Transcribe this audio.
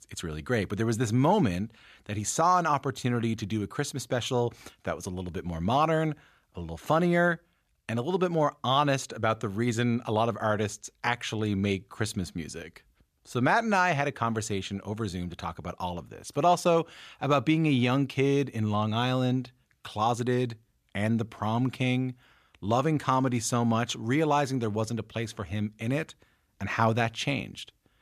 it's really great. But there was this moment that he saw an opportunity to do a Christmas special that was a little bit more modern, a little funnier. And a little bit more honest about the reason a lot of artists actually make Christmas music. So, Matt and I had a conversation over Zoom to talk about all of this, but also about being a young kid in Long Island, closeted and the prom king, loving comedy so much, realizing there wasn't a place for him in it, and how that changed.